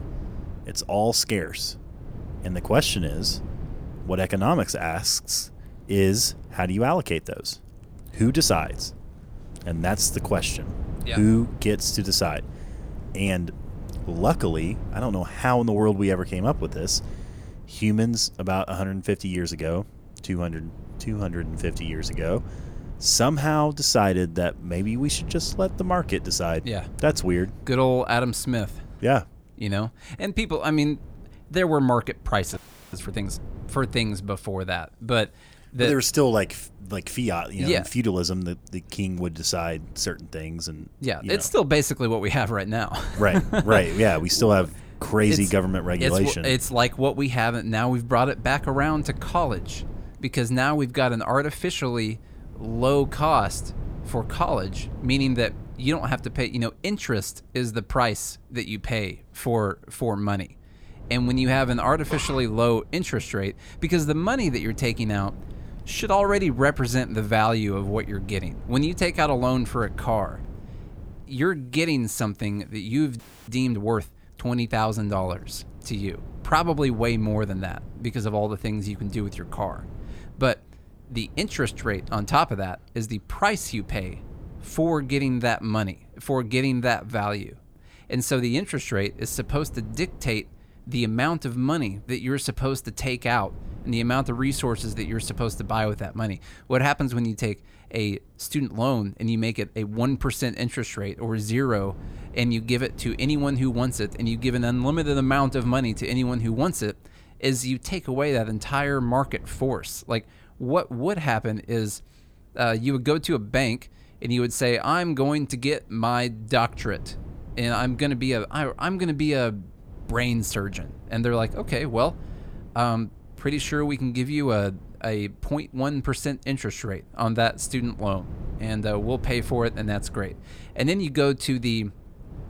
It's all scarce. And the question is what economics asks is how do you allocate those? Who decides? And that's the question. Yeah. Who gets to decide? And luckily, I don't know how in the world we ever came up with this. Humans, about 150 years ago, 200, 250 years ago, somehow decided that maybe we should just let the market decide yeah that's weird good old Adam Smith yeah you know and people I mean there were market prices for things for things before that but, that, but there was still like like fiat you know, yeah. feudalism that the king would decide certain things and yeah it's know. still basically what we have right now right right yeah we still have crazy it's, government regulation it's, it's like what we haven't now we've brought it back around to college because now we've got an artificially low cost for college meaning that you don't have to pay you know interest is the price that you pay for for money and when you have an artificially low interest rate because the money that you're taking out should already represent the value of what you're getting when you take out a loan for a car you're getting something that you've deemed worth $20,000 to you probably way more than that because of all the things you can do with your car but the interest rate on top of that is the price you pay for getting that money for getting that value and so the interest rate is supposed to dictate the amount of money that you're supposed to take out and the amount of resources that you're supposed to buy with that money what happens when you take a student loan and you make it a 1% interest rate or zero and you give it to anyone who wants it and you give an unlimited amount of money to anyone who wants it is you take away that entire market force like what would happen is uh, you would go to a bank and you would say, "I'm going to get my doctorate, and I'm going to be a, I, I'm going be a brain surgeon." And they're like, "Okay, well, I'm pretty sure we can give you a a 0.1 percent interest rate on that student loan, and uh, we'll pay for it, and that's great." And then you go to the